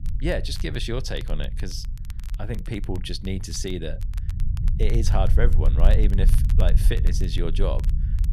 yeah just give us your take on it because i think people just need to see that it is hard for everyone right even if like fitness is your job